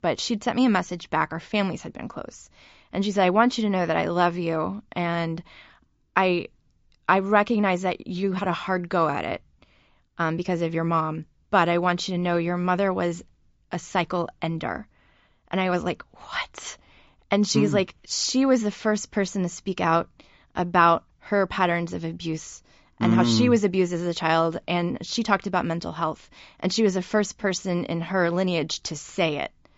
she'd sent me a message back. Our families had been close. And she said, I want you to know that I love you. And I, I recognize that you had a hard go at it um, because of your mom. But I want you to know your mother was a cycle ender. And I was like, What? And she's mm. like, She was the first person to speak out about her patterns of abuse and mm. how she was abused as a child and she talked about mental health and she was the first person in her lineage to say it